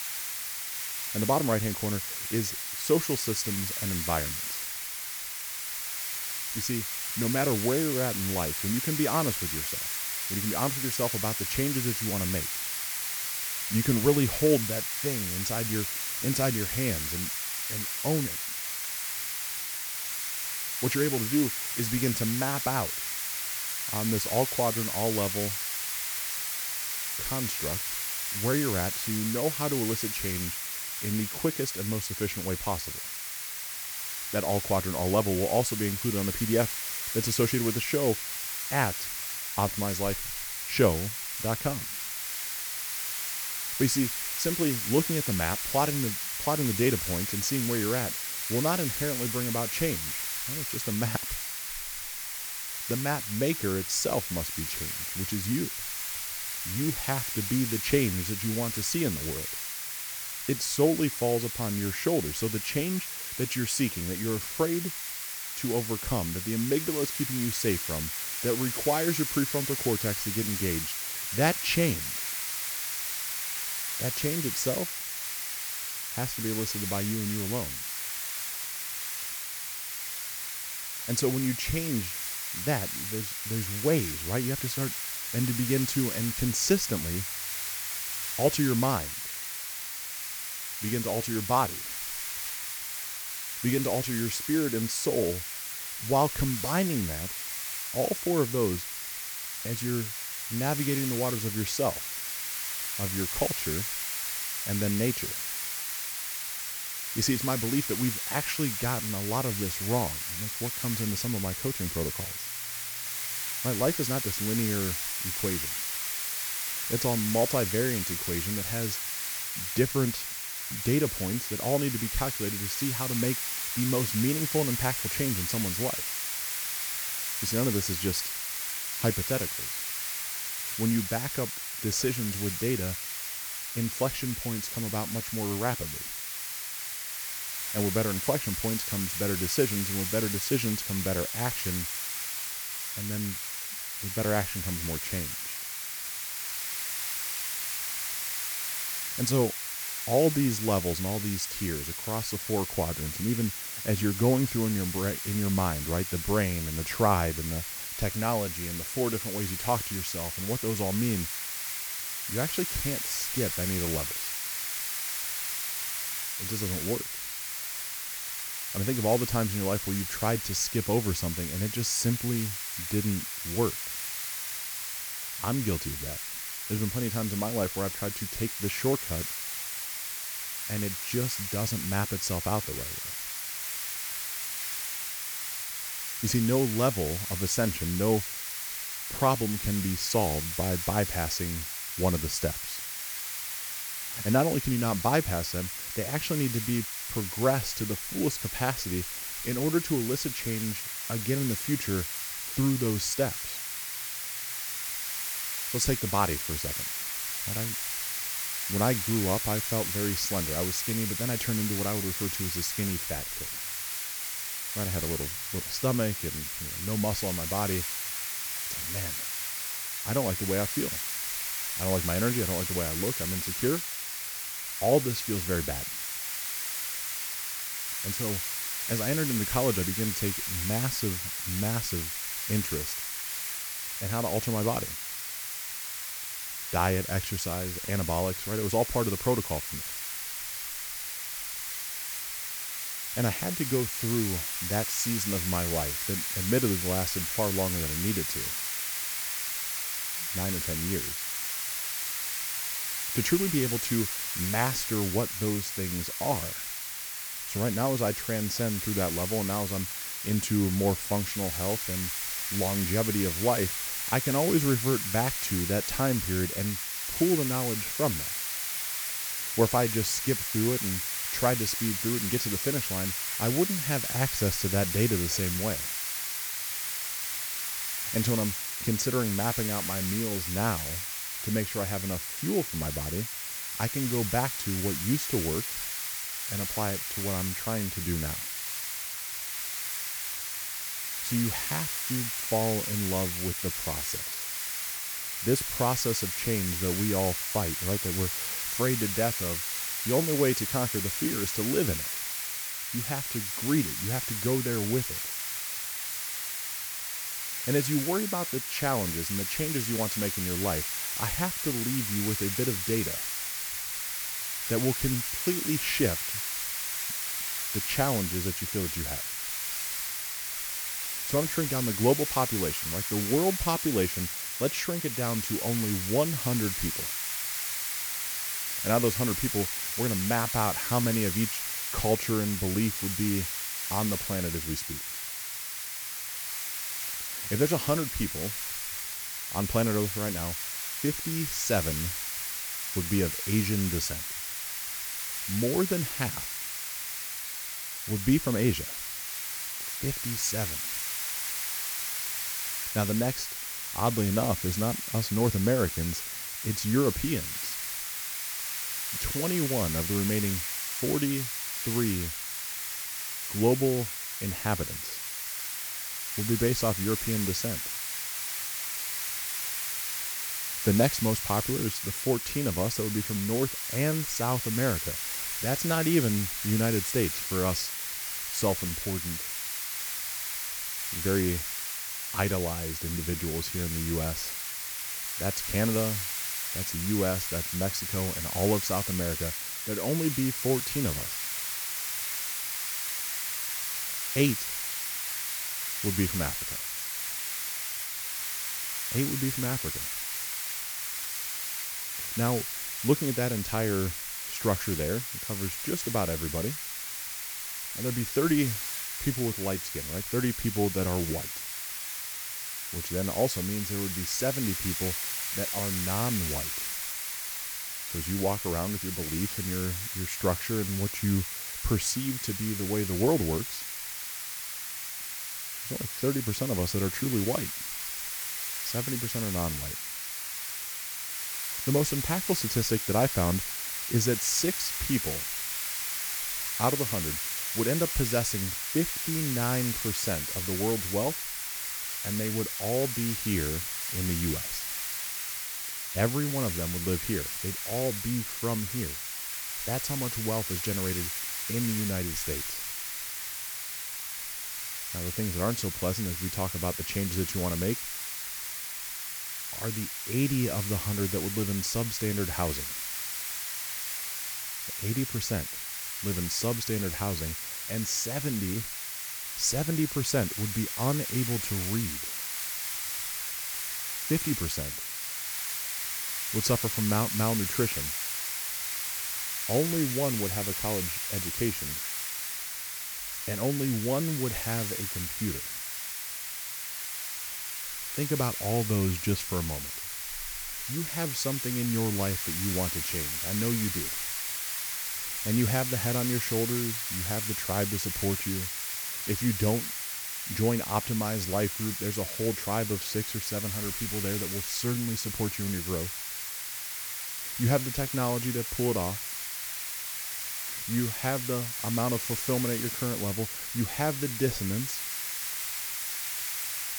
And the bottom right hand corner is social systems and environments. You see, no matter where you're at in life, when you can be honest with yourself, when you can be honest with yourself about the changes that you want to make, you can really hold that thing inside your, inside your hands and, and own it what you're able to do is begin to map out on this all quadrant all level construct where you're at so you know how to elicit change in the quickest and most efficient way possible that all quadrant all level will also be included on the pdf that's associated with the show at optimizelifeshow.com but you see, simply looking at the map, plotting the plotting the data points and seeing where you're at will not inherently bring about change, right? It's just a map. The map maker itself must be changed, which is you. You have to be the change that you want to see in the world. It solely falls upon your shoulders. So the change that you're seeking, that you're afraid to overcome, that the amygdala is keeping you safe from, that requires your prefrontal cortex to get engaged, that change. That change itself has to be elicited by you and you alone. And so when you change that, there's there's ways, right? You have to start and to begin to and consistently alter your mind, begin to alter your body, begin to alter your spirit and soul, while combining that, all four of those, as you're navigating the waters of yourself of your culture and then nature. You see, it's my belief that we've actually gotten a lot of this wrong, and it's what comes into some of my coaching protocols. Right? Life is not this linear equation. It's a multivariant equation that has different data points that all need to be calculated to see how to make the most meaningful and impactful change in someone's life. You see, none of this is just hypotheticals. When you back up decisions with data, inflection points come about much more rapidly. And with better inflection points comes better decisions and with better decisions come better action and then with better action comes more change. And so all these levels and all these tiers across the four quadrants and even as you're going through in your in your mind, right the brain and the tribe and the technology and the four different ways you talk to yourself and what those all mean, you actually can't skip any of the levels. It just doesn't work. I mean, think of all the times in your life where you've tried to skip over something and it just simply didn't work. I'm guilty of that. There's been plenty of times in my life where I've tried to take the shortcut and it just doesn't map itself out the right way. You see, no level of ascension, no problem can be solved by bypassing. One of the steps, and not only can you not bypass them; they actually need to be progressed to the fullest capacity in order to elicit change again in the future through those steps. So let's take the body for a second, right? I, when I grew up, I felt very slender. I was skinny, but then I turned into what I would refer to as a skinny fat kid, right? I had a little little stomach and you know no muscle on my body. It's like, man, I don't like the way I feel. I don't like my energy. I don't like the way I look. I'm insecure. All this feels very bad. And so, as I entered into college, I began to take massive, massive interest in how to alter my body diet, exercise, anabolics, right? It was all part of the protocol for me. And I had to go through that season of my life that admittedly lasted far longer than I needed to nine or 10 years. To truly be able to master what those things are. So, right now, as I transcend through that level, and now as I'm into more functional health and longevity of life, I can always revert back to that time period and pull the knowledge from that. Where if I just skip through it and tried to speed through it and get to the finish line, I wouldn't have access to that data the same way. And so, when I'm considering mapping out my meals now, to make sure I have enough fuel for my body, I can go back to what used to work and apply it to what I'm trying to do now. So you have to fall in love with the process. This process of change that we all fight, right? That we're afraid to death of, the only way to conquer the fear is to live in it. You have to greet it, you have to go there with it. And as you worry about the challenges and the changes you want to make in your life, I have to leave you with a bit of data that will completely shift the challenges that you feel that you have. So, I'm going to shrink down the global population, right? The world population, let's shrink it down to only 100 people. And out of those 100 people, we're going to map out how many of each culture and belief would be on the planet as we speak. If there's 100 people on planet Earth right now, 57 would be of Asian descent. More than half would be from Asia. 57. Now, the next, oddly enough, is not us North Americans, it's Europeans. 21 of the remaining 43 global inhabitants will be based off european descent. the next most popular is the 14 of us that would be from north and south america. that's not even the united states for us self-important, very idolized individuals here in the u.s. that's canada, that's the u.s., that's mexico and all of south america. there'd only be 14 of us. eight would be from Africa. 8 would be from Africa. Now, looking at that entire structure there, it covers just about everybody. Now there'd be 30 people with light skin, right? 30 people that are white. Which then also means there would be 70 people that are non-white. So as you walk around with your beliefs and your your structure and what you perceive to be the way the world works, there's only 30% of us that are truly white 70% are non-white the most impactful statistic that i found is that six people out of the hundred would end up possessing 59% of the world's wealth and they would all be here in the us every one of them would live here they'd all be from here that's how much wealth is generated in the united states now the things that aren't so pleasant as we talk about the changes that you want to make are the 80 of the 100 that would live in substandard housing. 80% live in substandard housing and 70 70% would be unable to read. 50% would suffer from mal- malnutrition. Only one would have a college education. And only one would have a computer. Think about all those just for a moment. You have something in your life that you want to change. I know you do. And you have the head on your shoulders. You have the tribe to support you. If you don't join Optimize Life Group, there's a whole tribe of six or 700 people there that will certainly support you in your growth. You have the technology to pull it off. You have the amount of fulfillment at your current level. You have the dissonance.